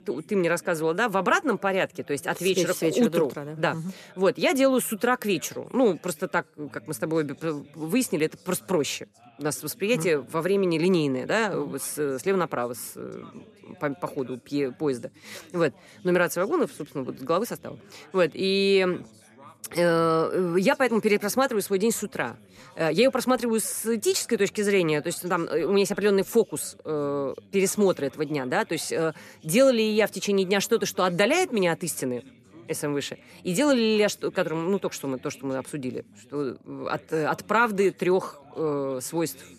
ты мне рассказывала, да, в обратном порядке, то есть от то есть вечера к вечер утру, да. да. Угу. Вот, я делаю с утра к вечеру, ну, Просто так, как мы с тобой обе выяснили, это просто проще. У нас восприятие mm-hmm. во времени линейное, да, mm-hmm. с, с, слева направо с, по, по ходу поезда. Вот. Нумерация вагонов, собственно, с вот, головы состава. Вот. И э, я поэтому перепросматриваю свой день с утра. Я ее просматриваю с этической точки зрения, то есть там, у меня есть определенный фокус э, пересмотра этого дня, да, то есть э, делали я в течение дня что-то, что отдаляет меня от истины, Выше. И делали ли я, что, которым, ну только что мы то, что мы обсудили, что от, от правды трех э, свойств